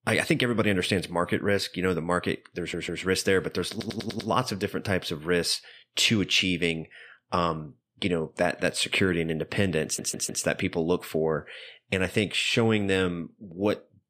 I, I think everybody understands market risk. You know, the market, there's risk there, but there's lots of different types of risks to achieving um, you know, that that security and independence that people look for. And I think showing them what